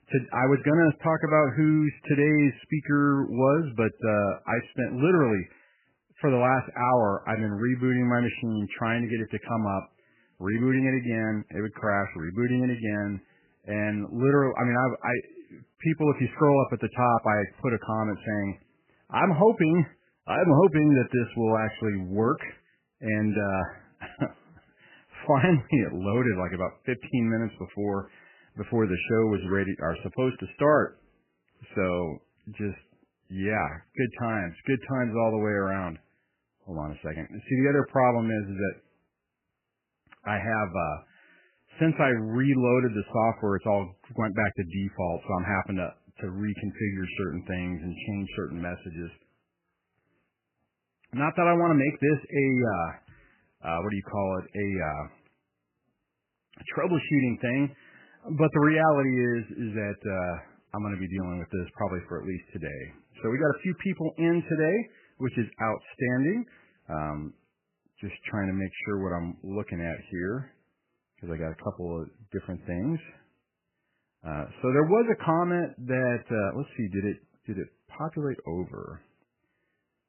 I was going to talk about who today's speaker was, but uh, I spent literally, for the last hour, I've been rebooting my machine, trying to get it to come up, rebooting it again. It would crash, rebooting it again. And literally, I mean, I, I, people, if you scroll up at the top, I put a comment saying... I'm hoping I'm hoping that this will actually work. And uh finally it loaded like about 15 minutes before before the show was ready are supposed to start. So just yeah, good times. Good times all the way around. Hold on a second. See the other problem is is that I have uh since I reloaded the software, it's all went back to default, so I'm happening to to reconfigure certain things and change certain messages not that i want to make this a uh, uh, what do you call it a, uh, a troubleshooting thing but the reality is is that uh, i'm going to be dealing with this probably for at least today so we got a few people in today which is outstanding um, just trying to make sure what i'm looking at here because i got a couple of different things uh, so there was a comment that uh, let's see, did it did it populate over?